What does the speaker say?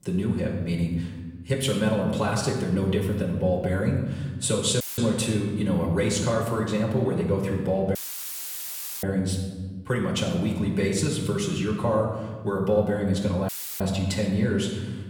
the new hip meaning hips are metal and plastic they're no different than a ball bearing so similar to you know a race car for example where they go through ball bearings Pretty much on a weekly basis versus your car, where a ball bearing is going to last you 10 years.